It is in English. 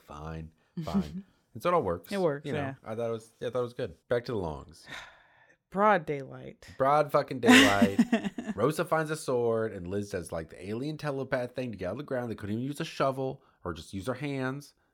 fine, fine, and so it all works. It works. So, you yeah. know, I thought it was. Yeah, I thought it was good. Back to the longs. Broad daylight. Broad fucking daylight. Rosa finds a sword and Liz does like the alien telepath thing to get out of the ground. They couldn't even use a shovel or just use their hands.